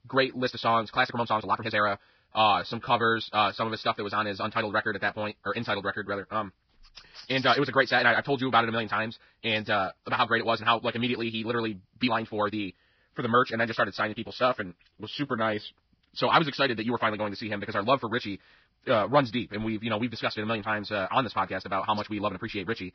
great list of songs, classic Ramon songs, a lot from his era, uh, some covers, uh, some of his stuff that was on his untitled record at that point, or entitled record, rather. Um And uh, it was a great set and I have told you about it a million times and uh, about how great it was and how like immediately he literally beelined for the for the merch and then just started signing people stuff and was super nice. So I was excited that you were finally going to see him because our love for Richie uh, runs deep and we've, you know, we've discussed it a million times uh, on this podcast about how much we love and appreciate Richie.